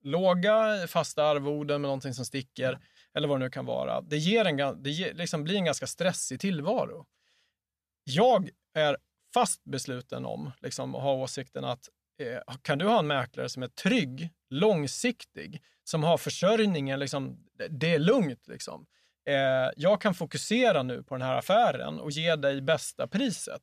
låga fasta arvoden med någonting som sticker eller vad det nu kan vara. Det, ger en, det ger, liksom, blir en ganska stressig tillvaro. Jag är fast besluten om att liksom, ha åsikten att eh, kan du ha en mäklare som är trygg, långsiktig, som har försörjningen, liksom, det är lugnt. Liksom. Eh, jag kan fokusera nu på den här affären och ge dig bästa